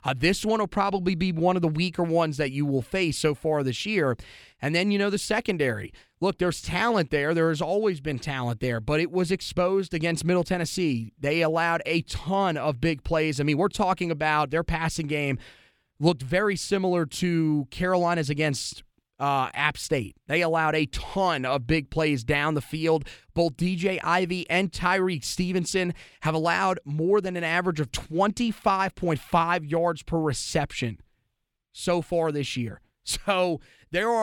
Uh, this one will probably be one of the weaker ones that you will face so far this year, and then you know the secondary. Look, there's talent there. There has always been talent there, but it was exposed against Middle Tennessee. They allowed a ton of big plays. I mean, we're talking about their passing game looked very similar to Carolina's against uh, App State. They allowed a ton of big plays down the field. Both DJ Ivy and Tyreek Stevenson have allowed more than an average of 25.5 yards per reception so far this year. So there